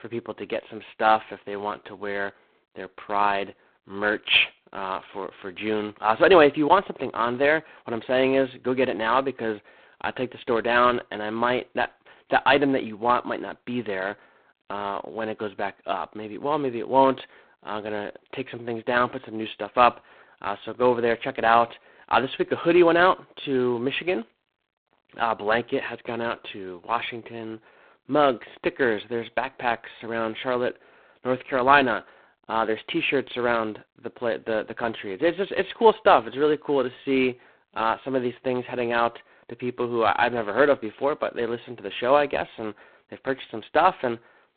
for people to get some stuff if they want to wear their pride merch uh, for for June. Uh, so anyway, if you want something on there, what I'm saying is go get it now because I take the store down and I might that the item that you want might not be there uh, when it goes back up. Maybe well, maybe it won't. I'm gonna take some things down, put some new stuff up. Uh, so go over there, check it out. Uh, this week, a hoodie went out to Michigan. A blanket has gone out to Washington. Mugs, stickers. There's backpacks around Charlotte, North Carolina. Uh, there's T-shirts around the play, the the country. It's, it's just it's cool stuff. It's really cool to see uh, some of these things heading out to people who I, I've never heard of before, but they listen to the show, I guess, and they've purchased some stuff. And